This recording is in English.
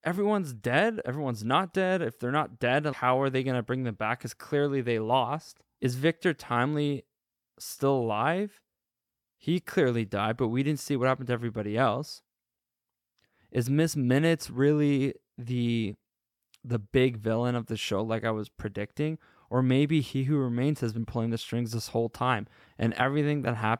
Everyone's dead? Everyone's not dead? If they're not dead, how are they going to bring them back? Because clearly they lost. Is Victor Timely still alive? He clearly died, but we didn't see what happened to everybody else. Is Miss Minutes really the. The big villain of the show, like I was predicting, or maybe he who remains has been pulling the strings this whole time, and everything that